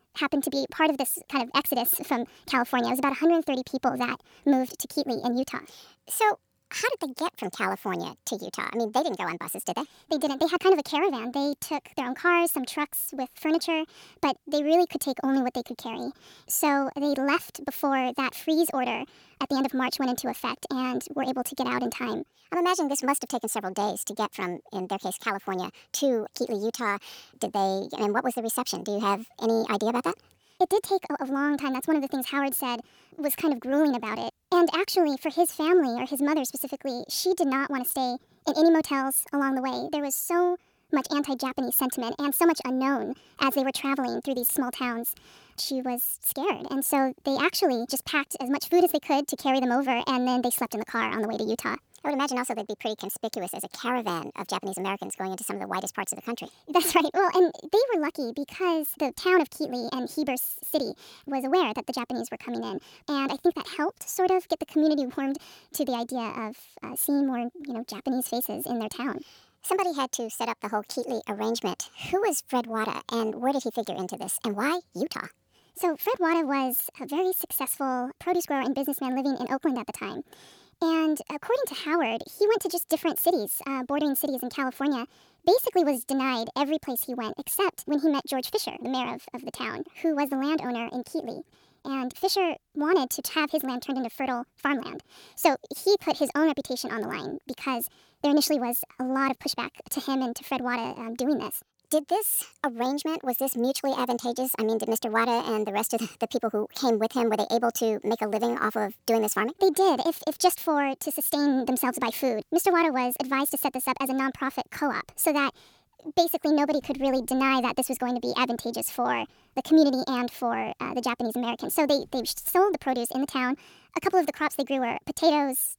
happened to be part of this kind of exodus from California. It was about 130 people that moved to Keatley in Utah. So- how did they get from California to Utah? I mean, they didn't go on buses, did they? They didn't. They had kind of a caravan. They took their own cars, some trucks with furniture, but they really could take only what they could carry. So they left before that freeze order at the end of March went into effect and were able to get out in time. I'm imagining this must have taken several days to get from, in their case, California to Keatley, Utah. Did they? I and mean, what was the reception? Do you have any idea about that? It did take a, a long time. That's one of the things Howard said was kind of grueling about it. And actually, for his family or his mother specifically, she did not want to stay in any motels along the way. There was so. Much anti Japanese sentiment and so much unknown as they were traveling through these small towns. She was scared. And so they actually just packed as much food as they could to carry them over, and then they slept in the car on the way to Utah. I would imagine also they'd be pretty conspicuous as a caravan of Japanese Americans going into some of the whitest parts of the country. That's right. Well, and they were lucky because the town of Keatley and Heber City was aware that the Japanese were coming in. And I think that helped sort of get the community warmed to the idea of uh, seeing more, you know, Japanese faces in their town. Somebody had to set up the whole Keatley arrangement. Who was Fred Wada and where did he figure into this and why Utah? So, Fred Wada was a very successful produce grower and businessman living in Oakland at the time. And according to Howard, he went to just different cities, uh, bordering cities in California basically was denied every place he went except when he met george fisher the mayor of, of the town who was the landowner in keatley and fisher wanted to have his land turned into fertile farmland so he put his own reputation on the line because there initially was a lot of pushback to him and to fred wada um, doing this did this Arrangement was this mutually advantageous? I mean, did Mr. Wada and the rest of the people who came with him, were they able to make a living off of doing this farming? They did, if if just for to sustain themselves by food. Mr. Wada was advised to set this up as a non profit co op so that basically nobody could really deny that this was going to be advantageous for the community and for uh, the Japanese Americans so they they sold the produce in the town a couple of the crops they grew were potatoes